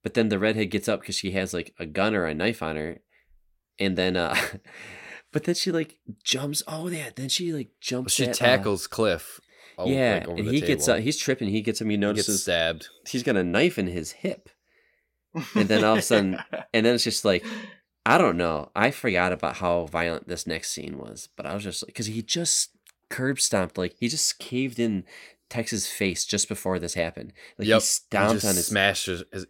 but then the redhead gets up because she has like a gun or a knife on her, and then uh, but then she like jumps. Oh yeah, then she like jumps. Well, she tackles up. Cliff. All, yeah, like, and the he table. gets up. Uh, he's tripping. He gets him. He notices he gets stabbed. He's got a knife in his hip, and then all of a sudden, and then it's just like, I don't know. I forgot about how violent this next scene was, but I was just because like, he just. Curb stomped like he just caved in Texas face just before this happened. Like yep. he stomped he just on smashed his face.